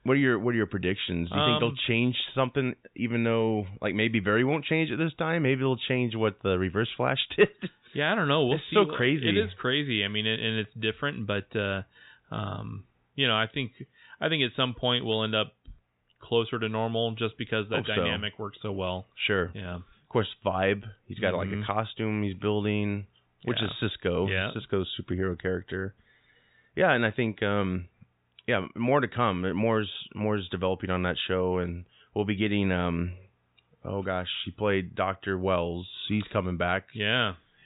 What are your What are your predictions? Do you um, think they'll change something? Even though, like, maybe Barry won't change at this time. Maybe they will change what the Reverse Flash did. Yeah, I don't know. We'll it's see. so crazy. It is crazy. I mean, it, and it's different, but uh, um, you know, I think I think at some point we'll end up closer to normal, just because that dynamic so. works so well. Sure. Yeah. Of course, Vibe. He's got mm-hmm. like a costume he's building, which yeah. is Cisco. Yeah, Cisco's superhero character. Yeah, and I think. um yeah, more to come. Moore's more's developing on that show and we'll be getting um oh gosh, she played Doctor Wells. He's coming back. Yeah.